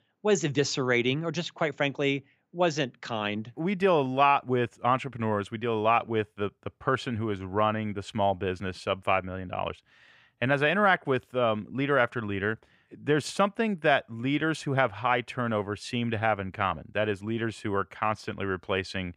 was eviscerating, or just quite frankly, wasn't kind. We deal a lot with entrepreneurs. We deal a lot with the, the person who is running the small business, sub $5 million. And as I interact with um, leader after leader, there's something that leaders who have high turnover seem to have in common. That is, leaders who are constantly replacing